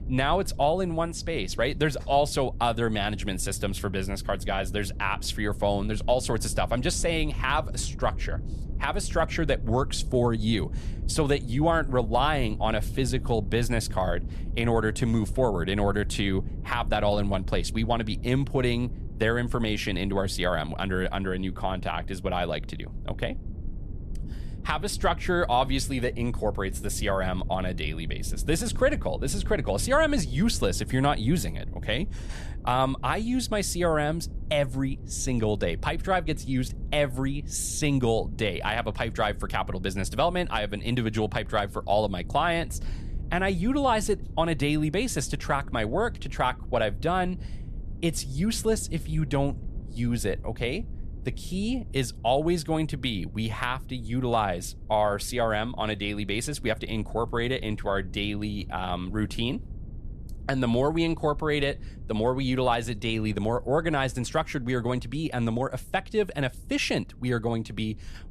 Now it's all in one space, right? There's also other management systems for business cards, guys. There's apps for your phone, there's all sorts of stuff. I'm just saying, have a structure have a structure that works for you so that you aren't relying on a physical business card in order to move forward in order to have that all in one place we want to be inputting their information into our CRM under under a new contact is what i like to do okay have a structure, obviously, that incorporates the CRM on a daily basis. This is critical. This is critical. A CRM is useless if you're not using it. Okay. Um, I use my CRMs every single day. Pipe Drive gets used every single day. I have a pipe drive for capital business development, I have an individual pipe drive for all of my clients, and I utilize it on a daily basis to track my work, to track what I've done. It's useless if you don't use it. Okay. The key is always going to be we have to utilize our CRM on a daily basis. We have to incorporate it into our daily um, routine. And the more we incorporate it, the more we utilize it daily, the more organized and structured we are going to be, and the more effective and efficient we are going to be,